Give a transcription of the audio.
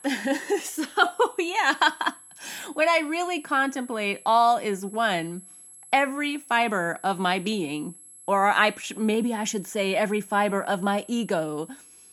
so, yeah. When I really contemplate all is one, every fiber of my being, or I, maybe I should say, every fiber of my ego.